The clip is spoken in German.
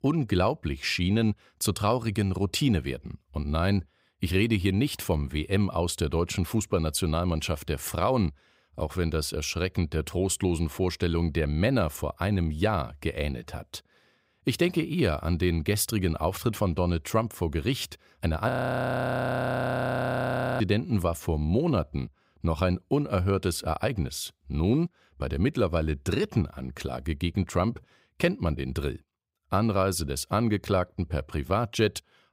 unglaublich schienen, zur traurigen Routine werden. Und nein, ich rede hier nicht vom WM aus der deutschen Fußballnationalmannschaft der Frauen, auch wenn das erschreckend der trostlosen Vorstellung der Männer vor einem Jahr geähnet hat. Ich denke eher an den gestrigen Auftritt von Donald Trump vor Gericht, eine Anklage US-Präsidenten war vor Monaten, noch ein unerhörtes Ereignis. Nun, bei der mittlerweile dritten Anklage gegen Trump kennt man den Drill. Anreise des Angeklagten per Privatjet,